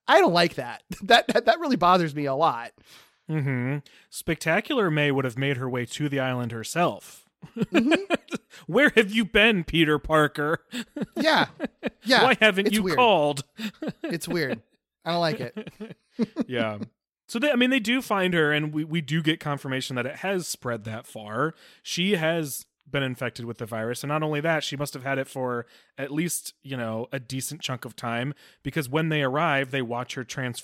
I don't like that. That, that, that really bothers me a lot. mm Hmm. Spectacular. May would have made her way to the island herself. Mm-hmm. Where have you been, Peter Parker? Yeah. Yeah. Why haven't it's you weird. called? It's weird i don't like it yeah so they i mean they do find her and we, we do get confirmation that it has spread that far she has been infected with the virus and not only that she must have had it for at least you know a decent chunk of time because when they arrive they watch her